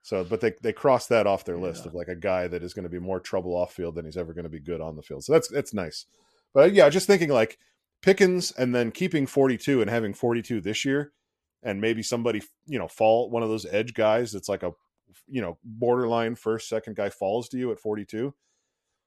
So but they they crossed that off their yeah. list of like a guy that is going to be more trouble off field than he's ever going to be good on the field. So that's that's nice. But yeah, just thinking like Pickens and then keeping 42 and having 42 this year and maybe somebody, you know, fall one of those edge guys that's like a you know, borderline first second guy falls to you at 42.